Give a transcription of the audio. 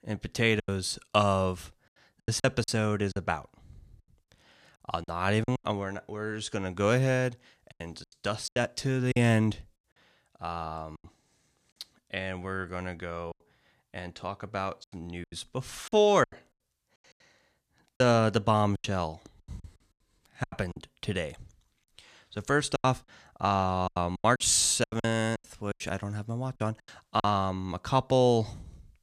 and potatoes of this episode is about I'm not even. We're not, we're just gonna go ahead and just dust that to the end, um, and we're gonna go and talk about some news before the the bombshell happened today. So first off, uh, March seventh, which I don't have my watch on, um, a couple